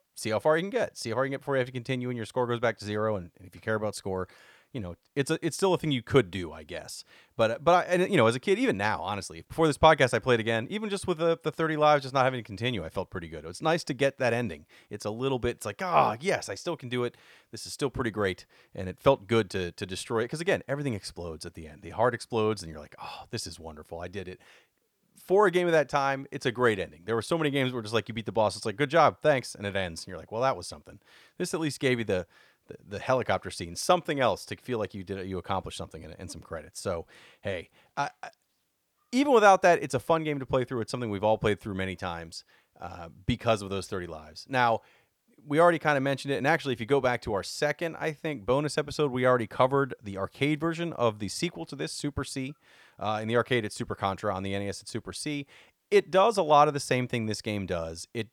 see how far you can get. See how far you can get before you have to continue and your score goes back to zero. And, and if you care about score, you know, it's a—it's still a thing you could do, I guess. But, but, I, and you know, as a kid, even now, honestly, before this podcast, I played again, even just with the, the thirty lives, just not having to continue. I felt pretty good. It's nice to get that ending. It's a little bit—it's like, ah, oh, yes, I still can do it. This is still pretty great, and it felt good to to destroy it because again, everything explodes at the end. The heart explodes, and you're like, oh, this is wonderful. I did it for a game of that time. It's a great ending. There were so many games where just like you beat the boss, it's like, good job, thanks, and it ends, and you're like, well, that was something. This at least gave you the. The helicopter scene, something else to feel like you did, you accomplished something and in in some credits. So, hey, I, I, even without that, it's a fun game to play through. It's something we've all played through many times uh, because of those thirty lives. Now, we already kind of mentioned it, and actually, if you go back to our second, I think, bonus episode, we already covered the arcade version of the sequel to this, Super C. Uh, in the arcade, it's Super Contra; on the NES, it's Super C. It does a lot of the same thing this game does. It